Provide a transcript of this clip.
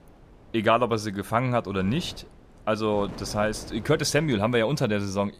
egal ob er sie gefangen hat oder nicht also, das heißt, Curtis Samuel haben wir ja unter der Saison